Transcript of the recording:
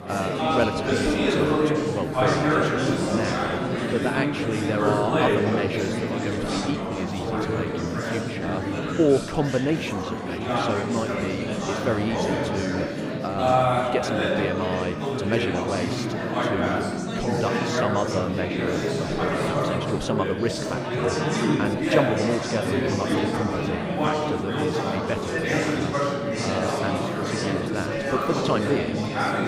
relatively easy to, to well, very easy to record now, but that actually there are other measures that are going to be equally as easy to make in the future or combinations of measures. So it might be it's very easy to uh, get somebody's BMI to measure their waist to. Conduct some other measure of, of body fat percentage or some other risk factor, and jumble them all together and come up with a composite factor that is a better predictor uh, and to use that, but for the time being